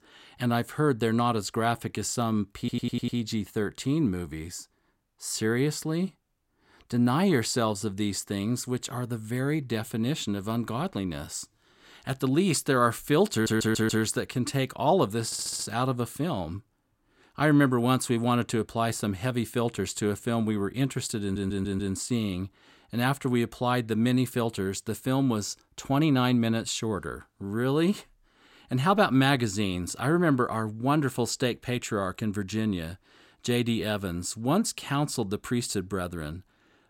And I've heard they're not as graphic as some PG 13 movies. Seriously? Deny yourselves of these things, which are the very definition of ungodliness. At the least, there are filters that can take all of this out of a film. I remember once we wanted to apply some heavy filters to a film we were interested in seeing and after we applied the mini filters the film was 29 minutes shorter really and how about magazines i remember our wonderful steak patriarch in virginia j. d. evans once counseled the priesthood brethren